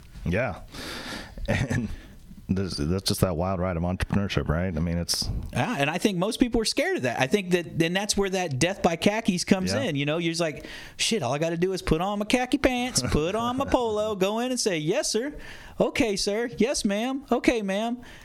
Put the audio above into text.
Yeah. And this, that's just that wild ride of entrepreneurship, right? I mean, it's. Ah, and I think most people are scared of that. I think that, and that's where that death by khakis comes yeah. in. You know, you're just like, shit, all I got to do is put on my khaki pants, put on my polo, go in and say, yes, sir. Okay, sir. Yes, ma'am. Okay, ma'am.